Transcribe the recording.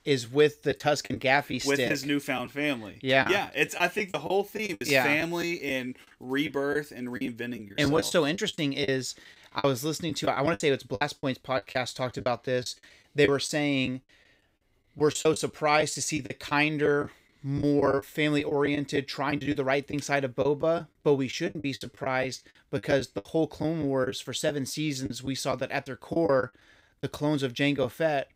Is with the Tuscan Gaffy with his newfound family. Yeah, yeah. It's. I think the whole theme is yeah. family and rebirth and reinventing yourself. And what's so interesting is, I was listening to. I want to say it's Blast Points podcast talked about this. They were saying we're so surprised to see the kinder, more family oriented, trying to do the right thing side of Boba, but we shouldn't be surprised because the whole Clone Wars for seven seasons, we saw that at their core. The clones of Django Fett